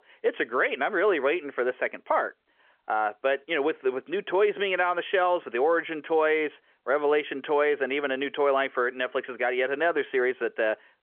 it's a great, and I'm really waiting for the second part. Uh, but you know, with with new toys being out on the shelves, with the origin toys, Revelation toys, and even a new toy line for Netflix has got yet another series that the,